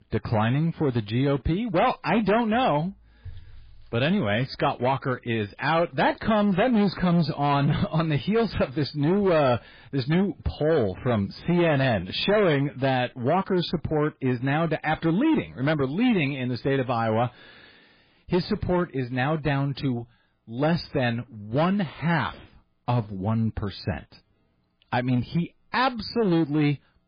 declining for the gop well i don't know but anyway scott walker is out that comes that news comes on on the heels of this new uh, this new poll from cnn showing that walker's support is now to, after leading remember leading in the state of iowa his support is now down to less than one half of one percent i mean he absolutely